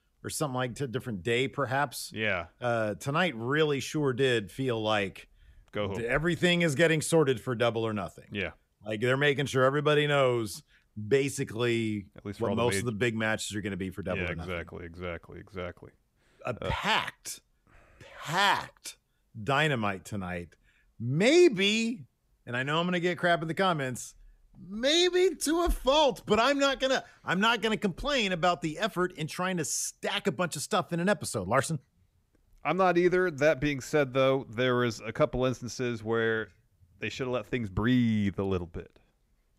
or something like to a different day, perhaps. Yeah, uh, tonight really sure did feel like go home. everything is getting sorted for double or nothing. Yeah, like they're making sure everybody knows. Basically At least for what most the of, of the big matches are gonna be for double. Exactly, yeah, exactly, exactly. A packed, uh, packed dynamite tonight. Maybe, and I know I'm gonna get crap in the comments, maybe to a fault, but I'm not gonna I'm not gonna complain about the effort in trying to stack a bunch of stuff in an episode, Larson. I'm not either. That being said though, there is a couple instances where they should have let things breathe a little bit.